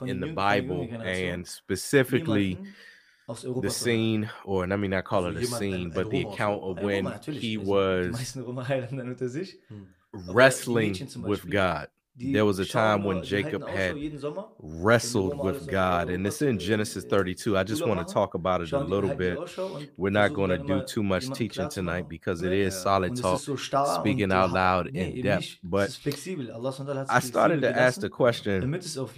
in the Bible and specifically the scene, or I mean, I call it a scene, but the account of when he was wrestling with God. There was a time when Jacob had wrestled with God, and it's in Genesis 32. I just want to talk about it a little bit. We're not going to do too much teaching tonight because it is solid talk speaking out loud in depth but i started to ask the question